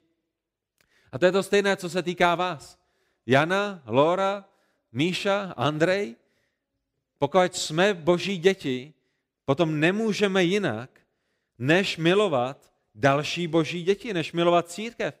A to je to stejné, co se týká vás. Jana, Laura, Míša, Andrej, pokud jsme boží děti, potom nemůžeme jinak, než milovat další boží děti, než milovat církev.